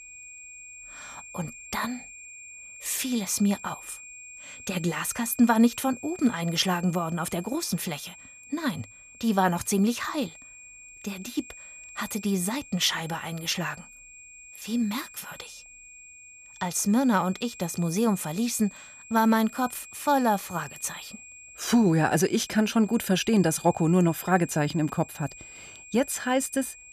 Und dann fiel es mir auf. Der Glaskasten war nicht von oben eingeschlagen worden, auf der großen Fläche. Nein, die war noch ziemlich heil. Der Dieb hatte die Seitenscheibe eingeschlagen. Wie merkwürdig! Als Myrna und ich das Museum verließen, war mein Kopf voller Fragezeichen. Puh, ja, also ich kann schon gut verstehen, dass Rocco nur noch Fragezeichen im Kopf hat. Jetzt heißt es,